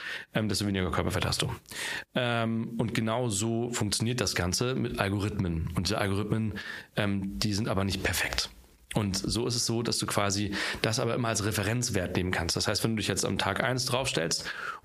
ähm, desto weniger Körpervertastung. Ähm, und genau so funktioniert das Ganze mit Algorithmen. Und die Algorithmen, ähm, die sind aber nicht perfekt. Und so ist es so, dass du quasi das aber immer als Referenzwert nehmen kannst. Das heißt, wenn du dich jetzt am Tag eins draufstellst